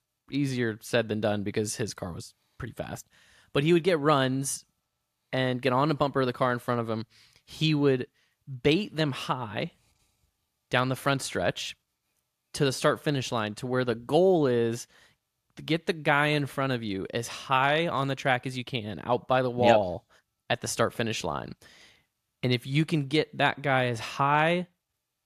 easier said than done because his car was pretty fast. But he would get runs and get on the bumper of the car in front of him. He would bait them high down the front stretch. To the start finish line, to where the goal is to get the guy in front of you as high on the track as you can out by the wall yep. at the start finish line. And if you can get that guy as high